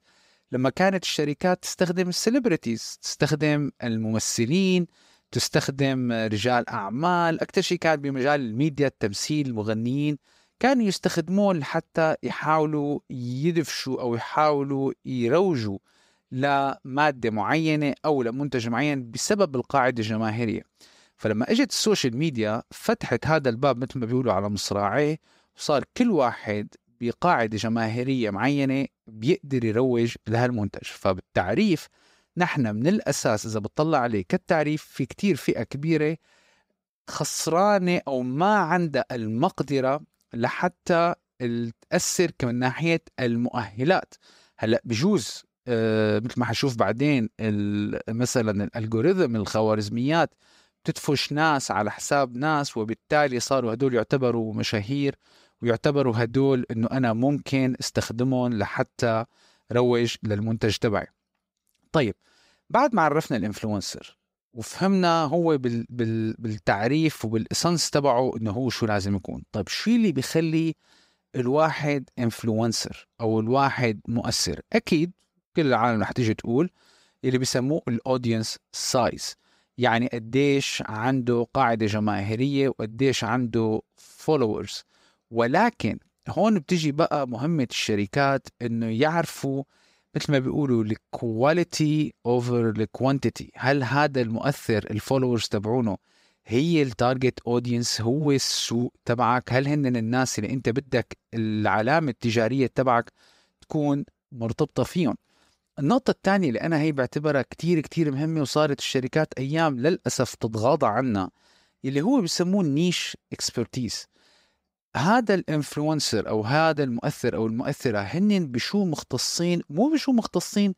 لما كانت الشركات تستخدم السليبرتيز تستخدم الممثلين تستخدم رجال اعمال اكثر شيء كان بمجال الميديا التمثيل المغنيين كانوا يستخدمون حتى يحاولوا يدفشوا او يحاولوا يروجوا لماده معينه او لمنتج معين بسبب القاعده الجماهيريه فلما اجت السوشيال ميديا فتحت هذا الباب مثل ما بيقولوا على مصراعيه صار كل واحد بقاعدة جماهيرية معينة بيقدر يروج لها المنتج فبالتعريف نحن من الأساس إذا بتطلع عليه كالتعريف في كتير فئة كبيرة خسرانة أو ما عندها المقدرة لحتى تأثر كمن ناحية المؤهلات هلأ بجوز مثل ما هشوف بعدين مثلاً الألغوريزم الخوارزميات تدفش ناس على حساب ناس وبالتالي صاروا هدول يعتبروا مشاهير ويعتبروا هدول انه انا ممكن استخدمهم لحتى روج للمنتج تبعي طيب بعد ما عرفنا الانفلونسر وفهمنا هو بالتعريف وبالاسنس تبعه انه هو شو لازم يكون طيب شو اللي بخلي الواحد انفلونسر او الواحد مؤثر اكيد كل العالم رح تيجي تقول اللي بسموه الاودينس سايز يعني قديش عنده قاعدة جماهيرية وقديش عنده فولورز ولكن هون بتجي بقى مهمة الشركات انه يعرفوا مثل ما بيقولوا الكواليتي اوفر الكوانتيتي هل هذا المؤثر الفولورز تبعونه هي التارجت اودينس هو السوق تبعك هل هن الناس اللي انت بدك العلامة التجارية تبعك تكون مرتبطة فيهم النقطة الثانية اللي أنا هي بعتبرها كتير كتير مهمة وصارت الشركات أيام للأسف تتغاضى عنا اللي هو بسموه نيش اكسبرتيس هذا الانفلونسر أو هذا المؤثر أو المؤثرة هن بشو مختصين مو بشو مختصين